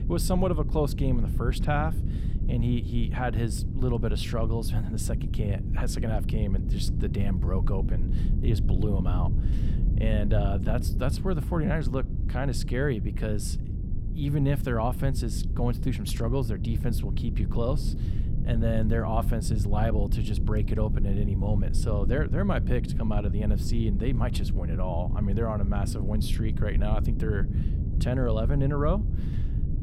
It was somewhat of a close game in the first half, and he, he had his little bit of struggles and then the second, game, second half game, and just the dam broke open. They just blew him out. And uh, that's, that's where the 49ers look kind of scary because even if their offense is going through some struggles, their defense will keep you close and then their offense is liable to just break it open at any moment. So they they're my pick to come out of the NFC and they might just win it all. I mean, they're on a massive win streak right now. I think they're 10 or 11 in a row,